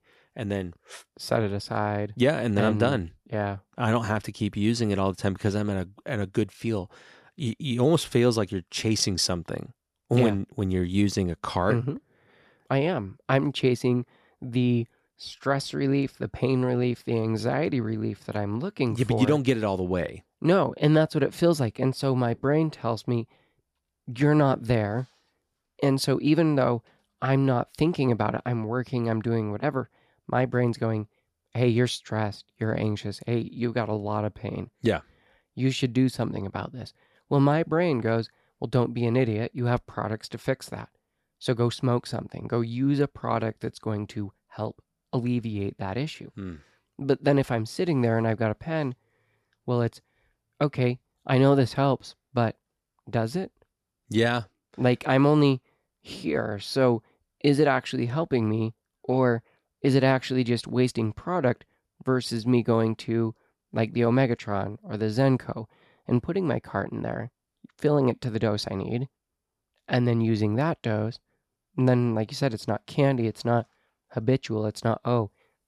and then set it aside. Yeah, and then and, I'm done. Yeah. I don't have to keep using it all the time because I'm at a, at a good feel. It almost feels like you're chasing something when, yeah. when you're using a card. Mm-hmm. I am. I'm chasing the stress relief, the pain relief, the anxiety relief that I'm looking yeah, for. Yeah, but you don't get it all the way. No, and that's what it feels like. And so my brain tells me, you're not there. And so, even though I'm not thinking about it, I'm working, I'm doing whatever, my brain's going, Hey, you're stressed, you're anxious. Hey, you've got a lot of pain. Yeah. You should do something about this. Well, my brain goes, Well, don't be an idiot. You have products to fix that. So, go smoke something, go use a product that's going to help alleviate that issue. Mm. But then, if I'm sitting there and I've got a pen, well, it's okay. I know this helps, but does it? Yeah. Like I'm only here. So is it actually helping me or is it actually just wasting product versus me going to like the Omegatron or the Zenco and putting my cart in there, filling it to the dose I need, and then using that dose, and then like you said, it's not candy, it's not habitual, it's not, oh,